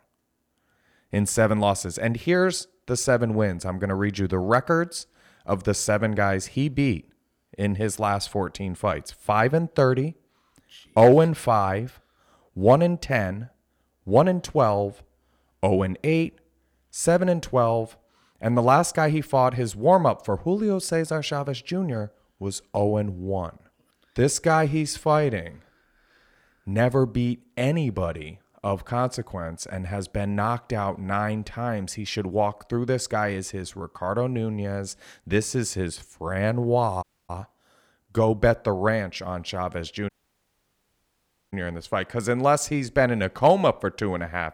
In seven losses, and here's the seven wins. I'm gonna read you the records of the seven guys he beat in his last 14 fights: five and 30, Jeez. 0 and five, one and 10, one and 12, 0 and eight, seven and 12, and the last guy he fought, his warm up for Julio Cesar Chavez Jr., was 0 and one. This guy he's fighting never beat anybody of consequence and has been knocked out nine times. He should walk through this guy as his Ricardo Nunez. This is his Franwa. Go bet the ranch on Chavez Jr. in this fight. Cause unless he's been in a coma for two and a